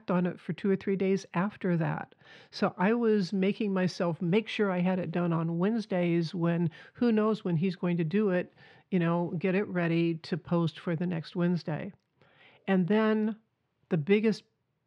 on it for 2 or 3 days after that. So I was making myself make sure I had it done on Wednesdays when who knows when he's going to do it, you know, get it ready to post for the next Wednesday. And then the biggest